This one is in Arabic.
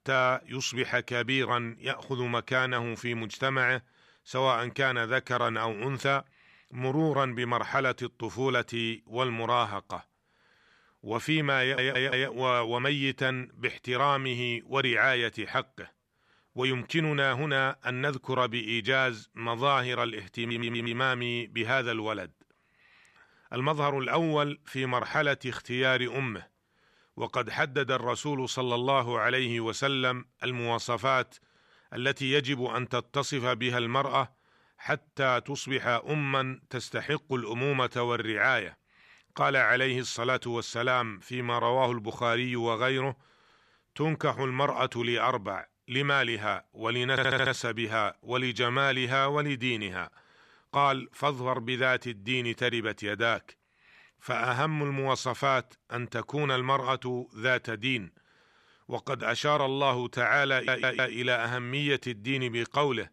يصبح كبيرا يأخذ مكانه في مجتمعه سواء كان ذكرا أو أنثى مرورا بمرحلة الطفولة والمراهقة وفيما وميتا باحترامه ورعاية حقه ويمكننا هنا ان نذكر بايجاز مظاهر الاهتمام بهذا الولد المظهر الاول في مرحله اختيار امه وقد حدد الرسول صلى الله عليه وسلم المواصفات التي يجب ان تتصف بها المراه حتى تصبح اما تستحق الامومه والرعايه قال عليه الصلاه والسلام فيما رواه البخاري وغيره تنكح المراه لاربع لمالها ولنسبها ولجمالها ولدينها قال فاظهر بذات الدين تربت يداك فاهم المواصفات ان تكون المراه ذات دين وقد اشار الله تعالى الى اهميه الدين بقوله